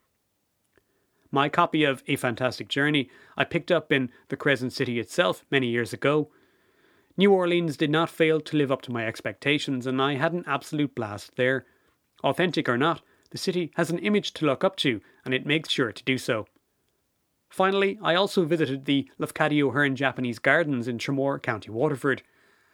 My copy of a Fantastic Journey I picked up in the Crescent City itself many years ago. New Orleans did not fail to live up to my expectations, and I had an absolute blast there, authentic or not. The city has an image to look up to, and it makes sure to do so. Finally, I also visited the Lofcadio Hearn Japanese Gardens in Trimore County Waterford.